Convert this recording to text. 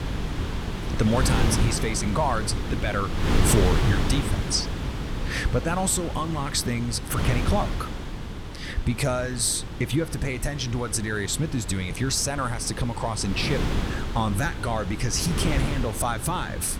The more times he's facing guards, the better for your defense. But that also unlocks things for Kenny Clark. Because if you have to pay attention to what Zadaria Smith is doing, if your center has to come across and chip on that guard because he can't handle 5 5,